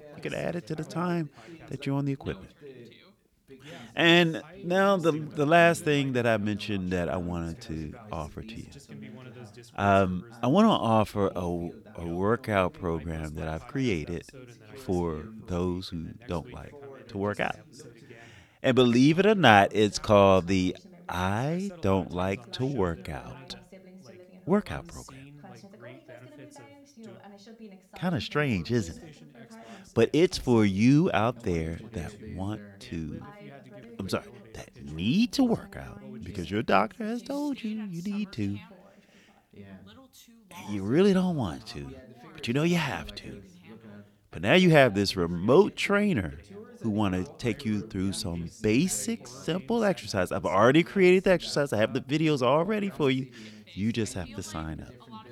you can add it to the time that you're on the equipment. And now the the last thing that I mentioned that I wanted to offer to you. Um, I want to offer a, a workout program that I've created for those who don't like to work out. And believe it or not, it's called the I Don't Like to Work Out Workout Program. Kind of strange, isn't it? But it's for you out there that want to, I'm sorry, that need to work out because your doctor has told you you need to. And you really don't want to, but you know you have to. But now you have this remote trainer who wanna take you through some basic simple exercise. I've already created the exercise. I have the videos all ready for you. You just have to sign up.